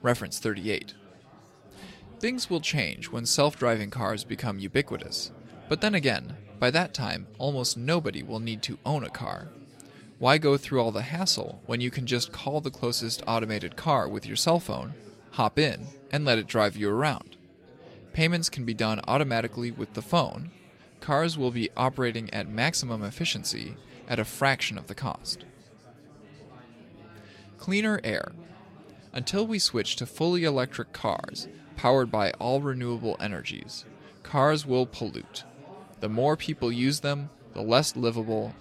Reference 38. Things will change when self driving cars become ubiquitous, but then again, by that time, almost nobody will need to own a car. Why go through all the hassle when you can just call the closest automated car with your cell phone, hop in, and let it drive you around? Payments can be done automatically with the phone. Cars will be operating at maximum efficiency at a fraction of the cost. Cleaner air. Until we switch to fully electric cars powered by all renewable energies, cars will pollute. The more people use them, the less livable